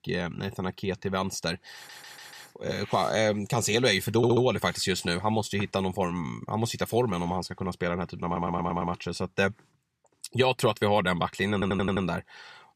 Nathan Aké till vänster. Cancelo eh, är ju för dålig faktiskt just nu. Han måste ju hitta någon form, han måste hitta formen om han ska kunna spela den här typen av matcher. så att, eh, Jag tror att vi har den backlinjen där.